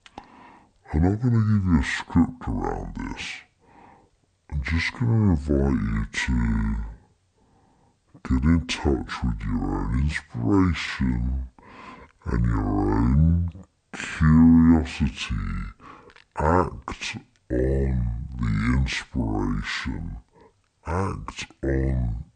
I'm not going to give you a script around this. I'm just going to invite you to get in touch with your own inspiration and your own curiosity. act on the inspiration. act on